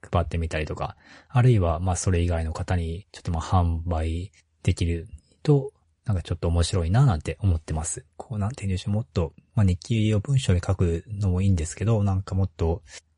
あ、配ってみたりとか、あるいは、まあ、それ以外の方に、ちょっとまあ、販売できると、なんかちょっと面白いな、なんて思ってます。こうなんて入手もっと、まあ、日記を文章に書くのもいいんですけど、なんかもっと